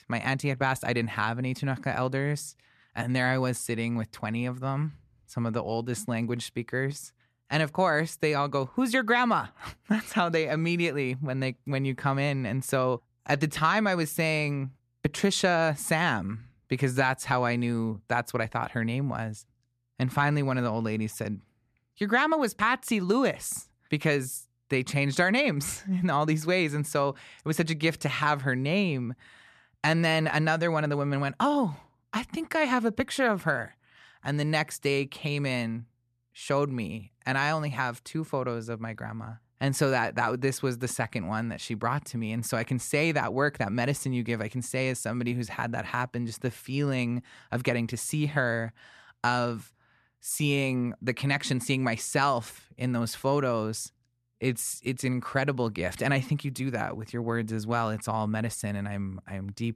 my auntie had passed, I didn't have any Tunaka elders. And there I was sitting with 20 of them some of the oldest language speakers. And of course, they all go, "Who's your grandma?" That's how they immediately when they when you come in. And so, at the time I was saying Patricia Sam because that's how I knew, that's what I thought her name was. And finally one of the old ladies said, "Your grandma was Patsy Lewis because they changed our names in all these ways." And so, it was such a gift to have her name. And then another one of the women went, "Oh, I think I have a picture of her." and the next day came in showed me and i only have two photos of my grandma and so that that this was the second one that she brought to me and so i can say that work that medicine you give i can say as somebody who's had that happen just the feeling of getting to see her of seeing the connection seeing myself in those photos it's it's an incredible gift and i think you do that with your words as well it's all medicine and i'm i'm